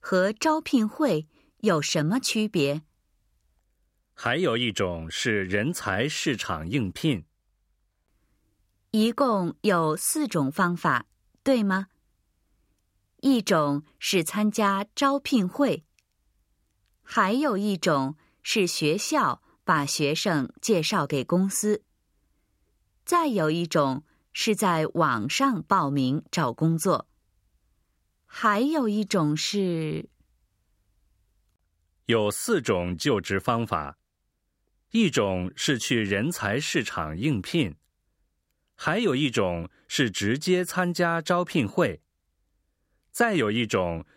和招聘会有什么区别？还有一种是人才市场应聘，一共有四种方法，对吗？一种是参加招聘会，还有一种是学校把学生介绍给公司。再有一种是在网上报名找工作，还有一种是，有四种就职方法：一种是去人才市场应聘，还有一种是直接参加招聘会，再有一种